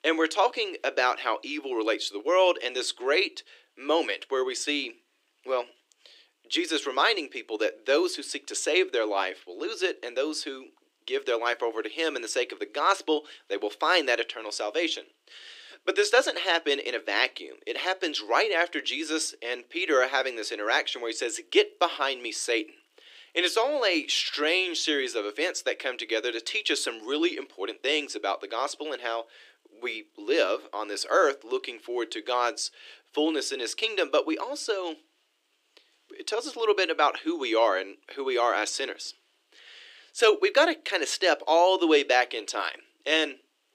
and we're talking about how evil relates to the world and this great moment where we see well Jesus reminding people that those who seek to save their life will lose it and those who give their life over to him in the sake of the gospel they will find that eternal salvation but this doesn't happen in a vacuum it happens right after Jesus and Peter are having this interaction where he says get behind me Satan and it's all a strange series of events that come together to teach us some really important things about the gospel and how we live on this earth looking forward to god's fullness in his kingdom but we also it tells us a little bit about who we are and who we are as sinners so we've got to kind of step all the way back in time and